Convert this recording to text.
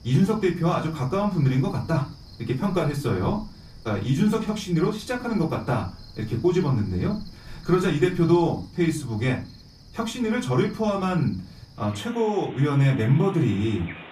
이준석 대표와 아주 가까운 분들인 것 같다 이렇게 평가를 했어요. 그러니까 이준석 혁신으로 시작하는 것 같다 이렇게 꼬집었는데요. 그러자 이 대표도 페이스북에 혁신위를 저를 포함한 최고위원회 멤버들이